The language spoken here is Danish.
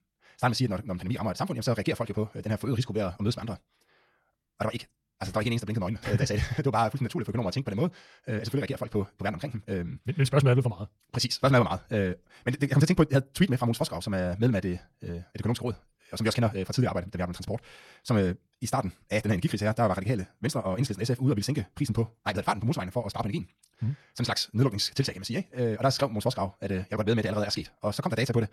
starter med at sige, at når, når en pandemi rammer et samfund, jamen, så reagerer folk jo på uh, den her forøget risiko ved at, at mødes med andre. Og der var, ikke, altså, der var ikke en eneste, der blinkede med øjnene, uh, da jeg sagde det. det var bare fuldstændig naturligt for økonomer at tænke på den måde. Uh, altså selvfølgelig reagerer folk på, på verden omkring dem. Uh, men men spørgsmålet er blevet for meget. Præcis, først og fremmest var meget, øh, men det, det, jeg kom til at tænke på, at jeg havde et tweet med fra Måns Forsgrav, som er medlem af det, øh, af det økonomiske råd, og som vi også kender øh, fra tidligere arbejde, da vi arbejdede med transport, som øh, i starten af den her energikrise her, der var Radikale Venstre og Indisklæsende SF ude og ville sænke prisen på, nej, vi det, farten på motorvejene for at spare på energien, som mm. en slags nedlukningstiltag, kan man sige, ikke? Øh, og der skrev Måns Forsgrav, at øh, jeg vil godt ved med, at det allerede er sket, og så kom der data på det,